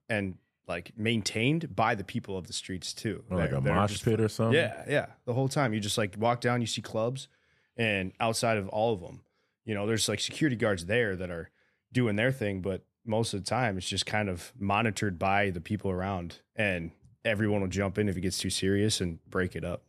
and like maintained by the people of the streets too like, like a mosh pit fighting. or something yeah yeah the whole time you just like walk down you see clubs and outside of all of them you know, there's like security guards there that are doing their thing, but most of the time it's just kind of monitored by the people around, and everyone will jump in if it gets too serious and break it up.